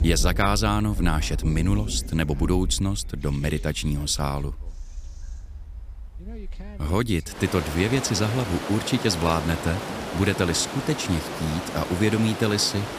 Je zakázáno vnášet minulost nebo budoucnost do meditačního sálu. Hodit tyto dvě věci za hlavu určitě zvládnete, budete-li skutečně chtít a uvědomíte-li si,